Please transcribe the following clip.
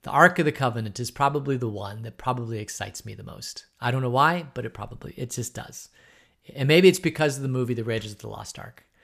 the Ark of the Covenant is probably the one that probably excites me the most. I don't know why, but it probably, it just does. And maybe it's because of the movie The Rages of the Lost Ark.